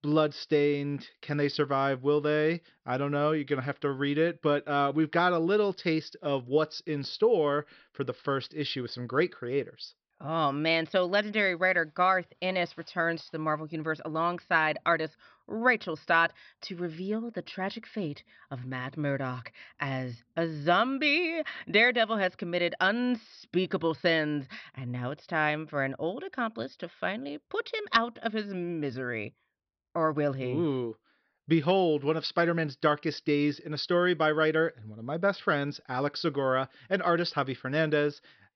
blood-stained can they survive will they i don't know you're gonna have to read it but uh, we've got a little taste of what's in store for the first issue with some great creators Oh, man. So legendary writer Garth Ennis returns to the Marvel Universe alongside artist Rachel Stott to reveal the tragic fate of Matt Murdock as a zombie. Daredevil has committed unspeakable sins, and now it's time for an old accomplice to finally put him out of his misery. Or will he? Ooh. Behold, one of Spider-Man's darkest days in a story by writer and one of my best friends, Alex Zagora, and artist Javi Fernandez.